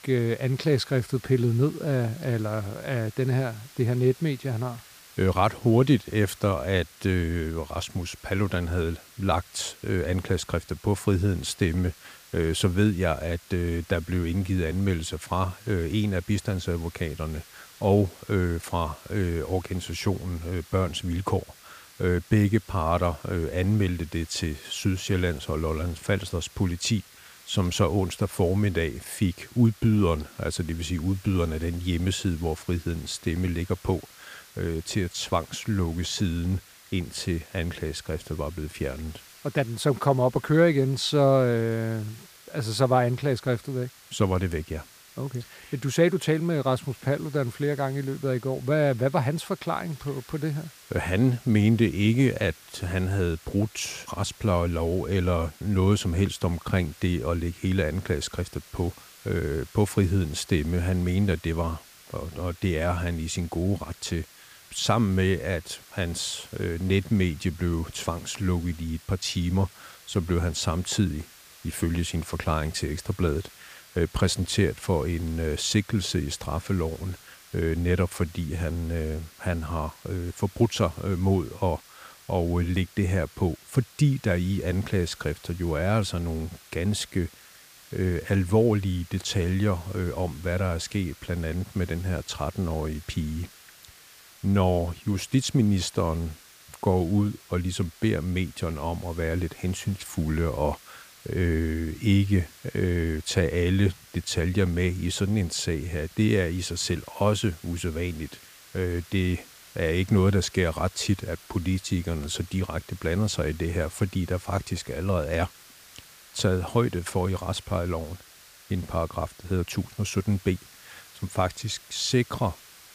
øh, anklageskriftet pillet ned af, eller af denne her, det her netmedie, han har? Øh, ret hurtigt efter, at øh, Rasmus Paludan havde lagt anklagskrifter på frihedens stemme, så ved jeg, at der blev indgivet anmeldelse fra en af bistandsadvokaterne og fra organisationen Børns Vilkår. Begge parter anmeldte det til Sydsjællands og Lollands Falsters politi, som så onsdag formiddag fik udbyderen, altså det vil sige udbyderen af den hjemmeside, hvor frihedens stemme ligger på, til at tvangslukke siden indtil anklageskriftet var blevet fjernet. Og da den så kom op og kører igen, så, øh, altså, så var anklageskriftet væk. Så var det væk, ja. Okay. Du sagde, du talte med Rasmus en flere gange i løbet af i går. Hvad, hvad var hans forklaring på, på det her? Han mente ikke, at han havde brudt rasplaglov eller noget som helst omkring det og lægge hele anklageskriftet på, øh, på frihedens stemme. Han mente, at det var, og, og det er han i sin gode ret til. Sammen med at hans øh, netmedie blev tvangslukket i et par timer, så blev han samtidig, ifølge sin forklaring til ekstrabladet, øh, præsenteret for en øh, sikkelse i straffeloven, øh, netop fordi han, øh, han har øh, forbrudt sig øh, mod at og, øh, lægge det her på. Fordi der i anklageskrifter jo er altså nogle ganske øh, alvorlige detaljer øh, om, hvad der er sket, blandt andet med den her 13-årige pige når justitsministeren går ud og ligesom beder medierne om at være lidt hensynsfulde og øh, ikke øh, tage alle detaljer med i sådan en sag her. Det er i sig selv også usædvanligt. Øh, det er ikke noget, der sker ret tit, at politikerne så direkte blander sig i det her, fordi der faktisk allerede er taget højde for i Retspejloven en paragraf, der hedder 1017b, som faktisk sikrer,